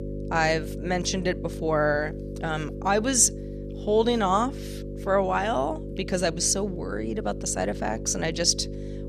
I've mentioned it before. Um, I was holding off for a while because I was so worried about the side effects and I just.